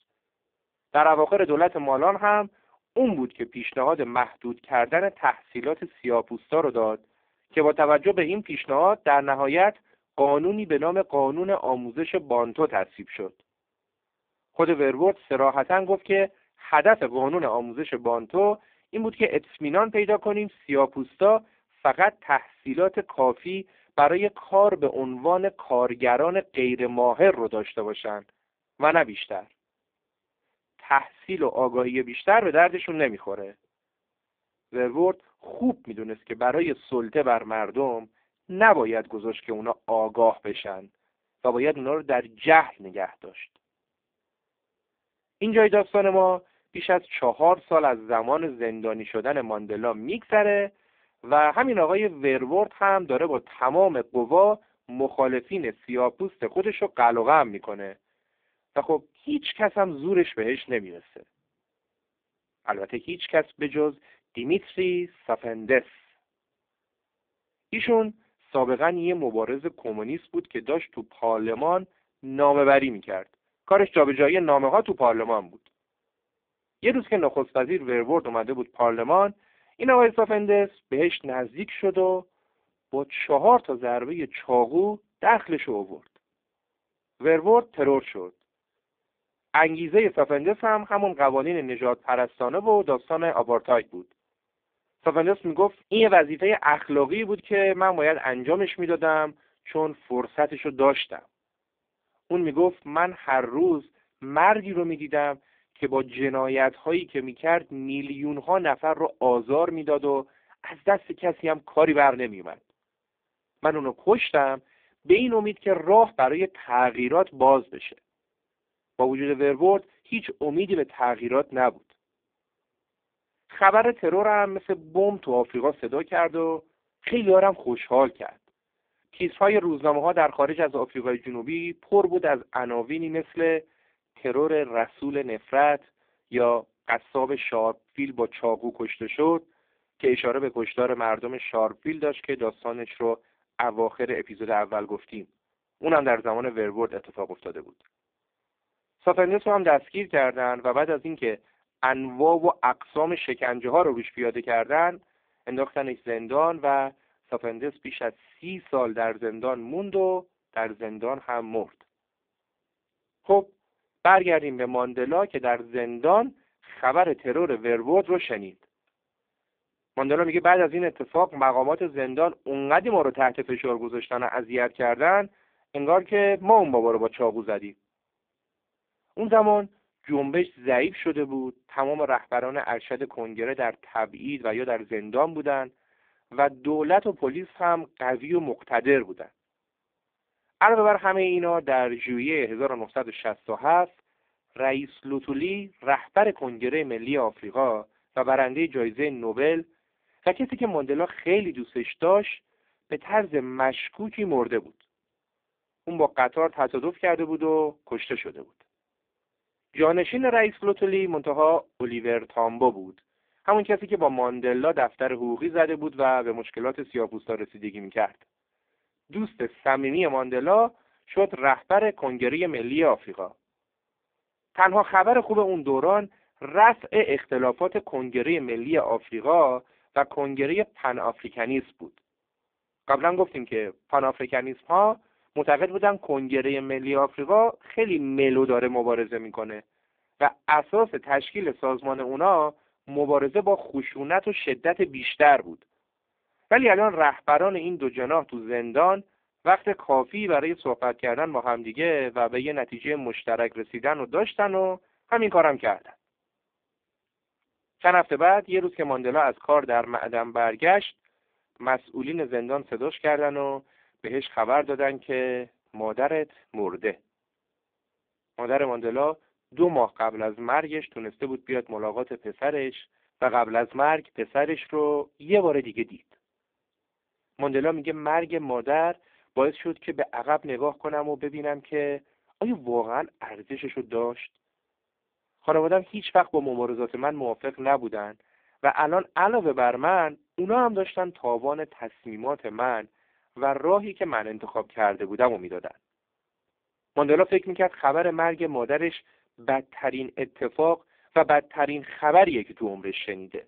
در اواخر دولت مالان هم اون بود که پیشنهاد محدود کردن تحصیلات سیاپوستا رو داد که با توجه به این پیشنهاد در نهایت قانونی به نام قانون آموزش بانتو تصویب شد. خود ورورد سراحتا گفت که هدف قانون آموزش بانتو این بود که اطمینان پیدا کنیم سیاپوستا فقط تحصیلات کافی برای کار به عنوان کارگران غیر ماهر رو داشته باشن و نه بیشتر. تحصیل و آگاهی بیشتر به دردشون نمیخوره. ورورد خوب میدونست که برای سلطه بر مردم نباید گذاشت که اونا آگاه بشن و باید اونا رو در جهل نگه داشت. این جای داستان ما بیش از چهار سال از زمان زندانی شدن ماندلا میگذره و همین آقای ورورد هم داره با تمام قوا مخالفین سیاپوست خودش رو قلقم میکنه و خب هیچ کس هم زورش بهش نمیرسه البته هیچ کس به جز دیمیتری سفندس ایشون سابقا یه مبارز کمونیست بود که داشت تو پارلمان نامه بری میکرد کارش جا به نامه ها تو پارلمان بود یه روز که نخست وزیر ورورد اومده بود پارلمان این آقای سافندس بهش نزدیک شد و با چهار تا ضربه چاقو دخلش رو اوورد ورورد ترور شد انگیزه سافندس هم همون قوانین نجات پرستانه و داستان آپارتایت بود سافندس می گفت این وظیفه اخلاقی بود که من باید انجامش میدادم چون چون فرصتشو داشتم اون می گفت من هر روز مردی رو می دیدم که با جنایت هایی که میکرد میلیون ها نفر رو آزار میداد و از دست کسی هم کاری بر اومد. من اونو کشتم به این امید که راه برای تغییرات باز بشه. با وجود ورورد هیچ امیدی به تغییرات نبود. خبر ترور هم مثل بم تو آفریقا صدا کرد و، خیلی هم خوشحال کرد. تیترهای روزنامه ها در خارج از آفریقای جنوبی پر بود از عناوینی مثل، ترور رسول نفرت یا قصاب شارپویل با چاقو کشته شد که اشاره به کشتار مردم شارپویل داشت که داستانش رو اواخر اپیزود اول گفتیم اون هم در زمان ورورد اتفاق افتاده بود سافندس رو هم دستگیر کردند و بعد از اینکه انواع و اقسام شکنجه ها رو روش پیاده کردن انداختنش زندان و سافندس بیش از سی سال در زندان موند و در زندان هم مرد خب برگردیم به ماندلا که در زندان خبر ترور ورورد رو شنید. ماندلا میگه بعد از این اتفاق مقامات زندان اونقدی ما رو تحت فشار گذاشتن و اذیت کردن انگار که ما اون بابا رو با چاقو زدیم. اون زمان جنبش ضعیف شده بود، تمام رهبران ارشد کنگره در تبعید و یا در زندان بودن و دولت و پلیس هم قوی و مقتدر بودند. علاوه بر همه اینا در جویه 1967 رئیس لوتولی رهبر کنگره ملی آفریقا و برنده جایزه نوبل و کسی که ماندلا خیلی دوستش داشت به طرز مشکوکی مرده بود. اون با قطار تصادف کرده بود و کشته شده بود. جانشین رئیس لوتولی منتها اولیور تامبا بود. همون کسی که با ماندلا دفتر حقوقی زده بود و به مشکلات سیاپوستا رسیدگی میکرد. دوست صمیمی ماندلا شد رهبر کنگره ملی آفریقا. تنها خبر خوب اون دوران رفع اختلافات کنگره ملی آفریقا و کنگره پانافریکانیس بود. قبلا گفتیم که پانافریکانیس ها معتقد بودن کنگره ملی آفریقا خیلی ملو داره مبارزه میکنه و اساس تشکیل سازمان اونا مبارزه با خشونت و شدت بیشتر بود. ولی الان رهبران این دو جناح تو زندان وقت کافی برای صحبت کردن با همدیگه و به یه نتیجه مشترک رسیدن رو داشتن و همین کارم کردن. چند هفته بعد یه روز که ماندلا از کار در معدم برگشت مسئولین زندان صداش کردن و بهش خبر دادن که مادرت مرده. مادر ماندلا دو ماه قبل از مرگش تونسته بود بیاد ملاقات پسرش و قبل از مرگ پسرش رو یه بار دیگه دید. ماندلا میگه مرگ مادر باعث شد که به عقب نگاه کنم و ببینم که آیا واقعا ارزشش رو داشت؟ خانوادم هیچ وقت با مبارزات من موافق نبودن و الان علاوه بر من اونا هم داشتن تاوان تصمیمات من و راهی که من انتخاب کرده بودم و میدادن. ماندلا فکر میکرد خبر مرگ مادرش بدترین اتفاق و بدترین خبریه که تو عمرش شنیده.